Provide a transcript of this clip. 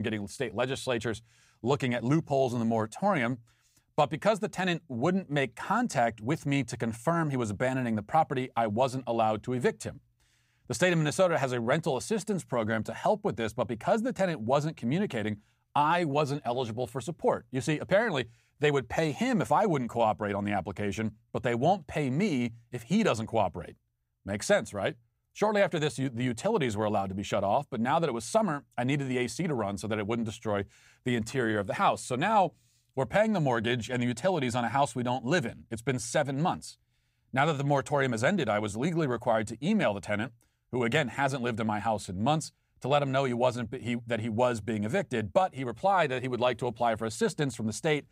getting state legislatures looking at loopholes in the moratorium. But because the tenant wouldn't make contact with me to confirm he was abandoning the property, I wasn't allowed to evict him. The state of Minnesota has a rental assistance program to help with this, but because the tenant wasn't communicating, I wasn't eligible for support. You see, apparently, they would pay him if I wouldn't cooperate on the application, but they won't pay me if he doesn't cooperate. Makes sense, right? Shortly after this, you, the utilities were allowed to be shut off, but now that it was summer, I needed the AC to run so that it wouldn't destroy the interior of the house. So now we're paying the mortgage and the utilities on a house we don't live in. It's been seven months. Now that the moratorium has ended, I was legally required to email the tenant, who again hasn't lived in my house in months. To let him know he wasn't he, that he was being evicted, but he replied that he would like to apply for assistance from the state.